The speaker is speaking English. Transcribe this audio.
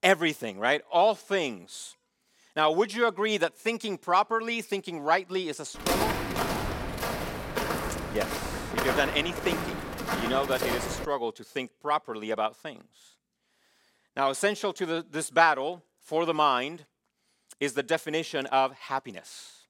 Everything, right? All things. Now, would you agree that thinking properly, thinking rightly, is a struggle? Yes. If you have done any thinking, you know that it is a struggle to think properly about things. Now, essential to the, this battle. For the mind is the definition of happiness.